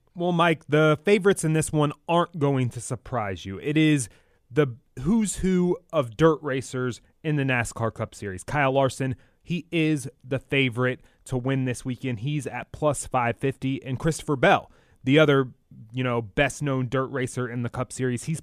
Well, Mike, the favorites in this one aren't going to surprise you. It is the who's who of dirt racers in the NASCAR Cup Series. Kyle Larson, he is the favorite. To win this weekend, he's at plus five fifty. And Christopher Bell, the other you know best known dirt racer in the Cup Series, he's